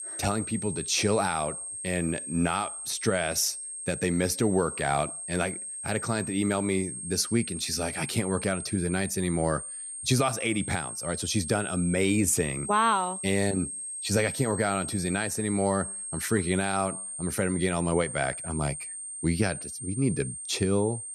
telling people to chill out and not stress that they missed a workout. And like, I had a client that emailed me this week and she's like, I can't work out on Tuesday nights anymore. And she's lost 80 pounds. All right. So she's done amazing. Wow. And she's like, I can't work out on Tuesday nights anymore. I'm freaking out. I'm afraid I'm getting all my weight back. And I'm like, we got to, we need to chill